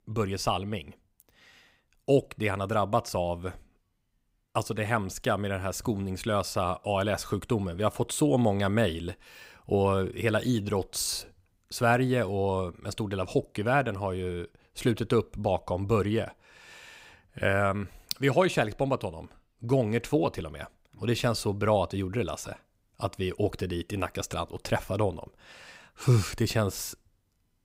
Börje Salming och det han har drabbats av, alltså det hemska med den här skoningslösa ALS-sjukdomen. Vi har fått så många mejl och hela idrotts-Sverige och en stor del av hockeyvärlden har ju slutit upp bakom Börje. Ehm. Vi har ju kärleksbombat honom, gånger två till och med. Och det känns så bra att vi gjorde det, Lasse. Att vi åkte dit i Nackastrand och träffade honom. Uff, det känns